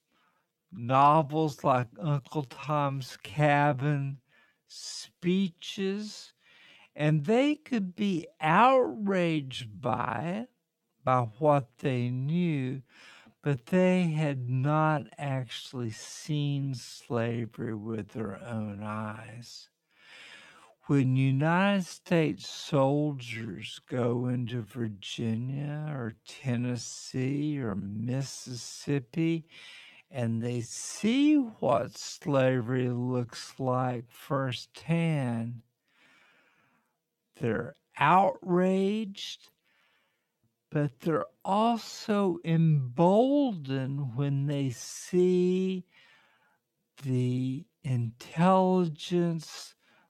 Novels like Uncle Tom's Cabin, speeches, and they could be outraged by it, by what they knew, but they had not actually seen slavery with their own eyes. When United States soldiers go into Virginia or Tennessee or Mississippi and they see what slavery looks like firsthand, they're outraged, but they're also emboldened when they see the intelligence,